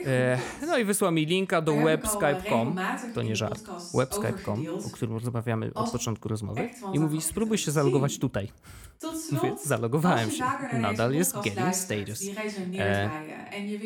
No i wysłał mi linka do web.skype.com, to nie żart. Webskype.com, o którym rozmawiamy od początku rozmowy. I mówi, spróbuj się zalogować tutaj. Mówię, zalogowałem się. Nadal jest getting status. E,